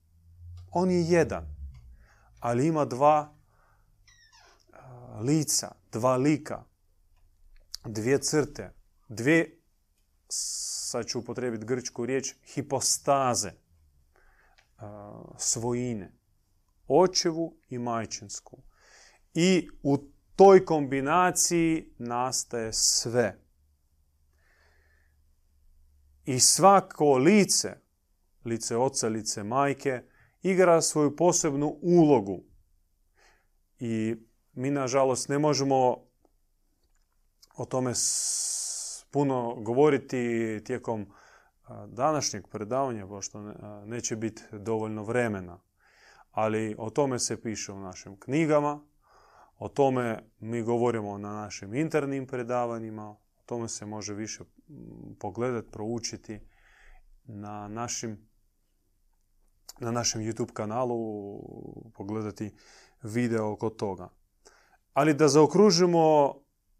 On je jedan, ali ima dva lica, dva lika dvije crte, dvije, sad ću upotrebiti grčku riječ, hipostaze, svojine, očevu i majčinsku. I u toj kombinaciji nastaje sve. I svako lice, lice oca, lice majke, igra svoju posebnu ulogu. I mi, nažalost, ne možemo o tome puno govoriti tijekom današnjeg predavanja, pošto neće biti dovoljno vremena. Ali o tome se piše u našim knjigama, o tome mi govorimo na našim internim predavanjima, o tome se može više pogledat, proučiti, na, našim, na našem YouTube kanalu pogledati video oko toga. Ali da zaokružimo...